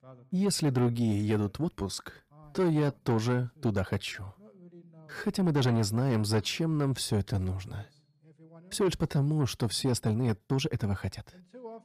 Если другие едут в отпуск, то я тоже туда хочу. Хотя мы даже не знаем, зачем нам все это нужно. Все лишь потому, что все остальные тоже этого хотят.